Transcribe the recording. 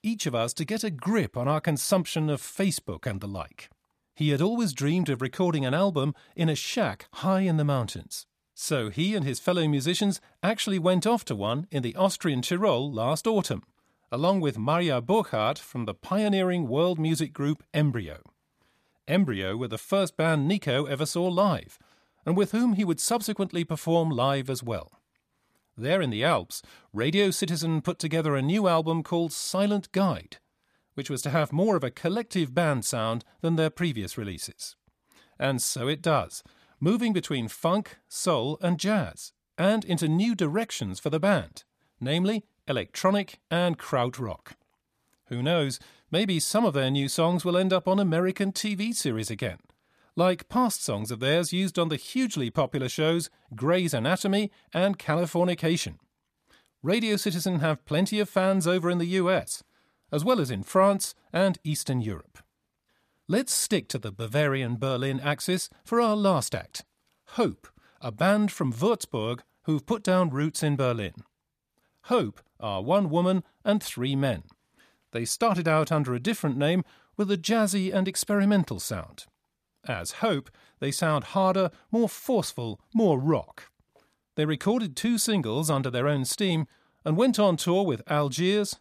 each of us to get a grip on our consumption of Facebook and the like. He had always dreamed of recording an album in a shack high in the mountains. So he and his fellow musicians actually went off to one in the Austrian Tyrol last autumn, along with Maria Burkhardt from the pioneering world music group Embryo. Embryo were the first band Nico ever saw live, and with whom he would subsequently perform live as well. There in the Alps, Radio Citizen put together a new album called Silent Guide, which was to have more of a collective band sound than their previous releases. And so it does. Moving between funk, soul, and jazz, and into new directions for the band, namely electronic and kraut rock. Who knows, maybe some of their new songs will end up on American TV series again, like past songs of theirs used on the hugely popular shows Grey's Anatomy and Californication. Radio Citizen have plenty of fans over in the US, as well as in France and Eastern Europe. Let's stick to the Bavarian Berlin Axis for our last act Hope, a band from Würzburg who've put down roots in Berlin. Hope are one woman and three men. They started out under a different name with a jazzy and experimental sound. As Hope, they sound harder, more forceful, more rock. They recorded two singles under their own steam and went on tour with Algiers,